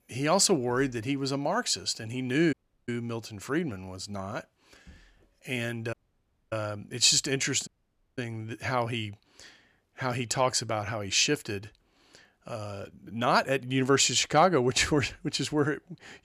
he also worried that he was a marxist and he knew milton friedman was not and um, it's just interesting that how he how he talks about how he shifted uh, not at university of chicago, which, were, which is where it,